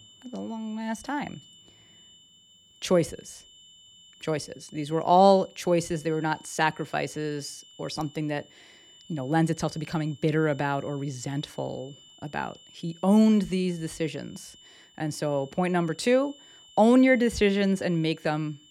That's a long ass time. Choices. Choices. These were all choices. They were not sacrifices or something that, you know, lends itself to becoming bitter about or resentful about. He owned these decisions. And so point number two, own your decisions and make them,